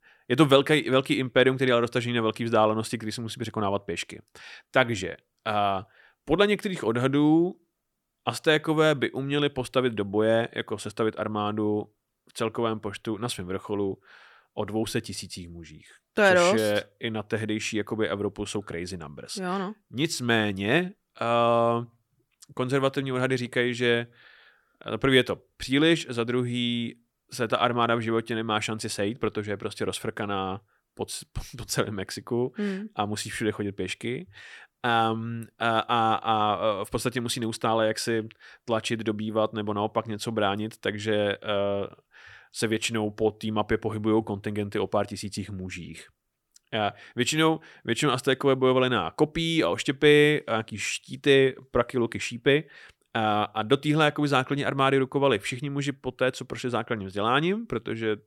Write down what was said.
Je to velký, velký impérium, který je na velký vzdálenosti, které se musí překonávat pěšky. Takže uh, podle některých odhadů. Aztékové by uměli postavit do boje, jako sestavit armádu v celkovém počtu na svém vrcholu o 200 tisících mužích. To je což rost. je i na tehdejší jakoby, Evropu jsou crazy numbers. Jo no. Nicméně uh, konzervativní odhady říkají, že za prvé je to příliš, za druhý se ta armáda v životě nemá šanci sejít, protože je prostě rozfrkaná po celém Mexiku mm. a musí všude chodit pěšky. A, a, a, v podstatě musí neustále jaksi tlačit, dobývat nebo naopak něco bránit, takže uh, se většinou po té mapě pohybují kontingenty o pár tisících mužích. Uh, většinou, většinou Aztekové bojovali na kopí a oštěpy, a štíty, praky, luky, šípy uh, a, do téhle základní armády rukovali všichni muži po té, co prošli základním vzděláním, protože